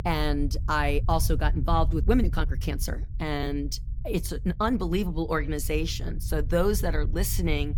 and i also got involved with women who conquer cancer and it's an unbelievable organization so those that are listening